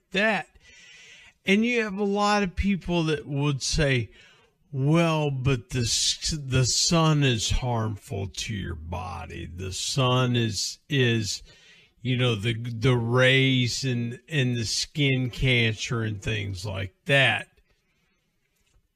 that. And you have a lot of people that would say, "Well, but the the sun is harmful to your body. The sun is is you know the the rays and and the skin cancer and things like that."